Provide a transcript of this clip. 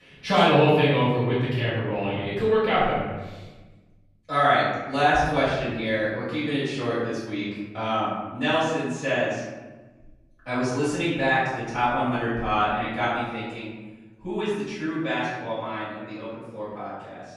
try the whole thing over with the camera rolling. It could work out better. All right. Last question here. We're keeping it short this week. Um, Nelson says. I was listening back to the Top 100 Pod, and it got me thinking: Who is the true basketball mind of the Open Floor Podcast?